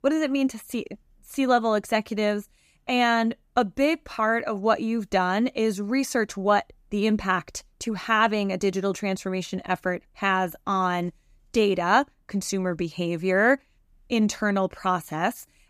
What does it mean to C, C- level executives? And a big part of what you've done is research what the impact to having a digital transformation effort has on data, consumer behavior, internal process.